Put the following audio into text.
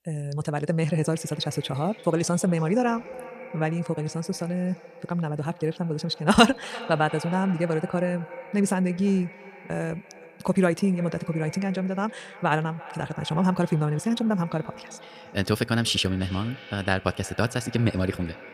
متولد مهر 1364 فوق لیسانس معماری دارم ولی این فوق لیسانس رو سال فکرم 97 گرفتم گذاشتمش کنار و بعد از اونم دیگه وارد کار نویسندگی کپی یه مدت کپی رایتینگ انجام میدادم و الانم که در خدمت شما هم, کار فیلم نویسی انجام میدم هم کار پادکست تو فکر کنم شیشمین مهمان در پادکست دادس هستی که معماری خونده